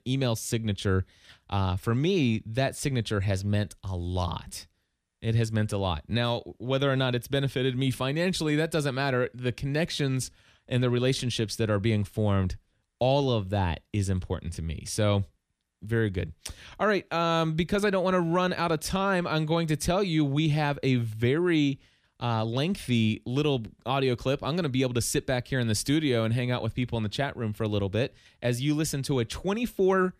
email signature. Uh, for me, that signature has meant a lot. It has meant a lot. Now, whether or not it's benefited me financially, that doesn't matter. The connections and the relationships that are being formed, all of that is important to me. So, very good. All right. Um, because I don't want to run out of time, I'm going to tell you we have a very uh, lengthy little audio clip. I'm gonna be able to sit back here in the studio and hang out with people in the chat room for a little bit as you listen to a twenty four